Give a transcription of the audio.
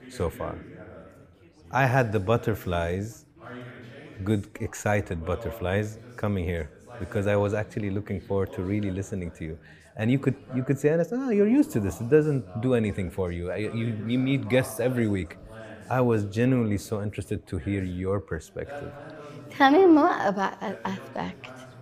so far. I had the butterflies, good, excited butterflies coming here because I was actually looking forward to really listening to you. And you could you could say, oh, you're used to this. It doesn't do anything for you. I, you, you meet guests every week. I was genuinely so interested to hear your perspective. Tell me more about that aspect.